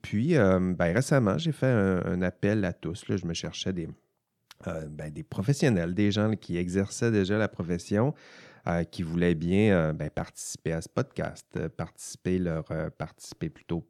puis, euh, ben, récemment, j'ai fait un, un appel à tous. Là, je me cherchais des, euh, ben, des professionnels, des gens là, qui exerçaient déjà la profession, euh, qui voulaient bien euh, ben, participer à ce podcast, euh, participer leur, euh, participer plutôt,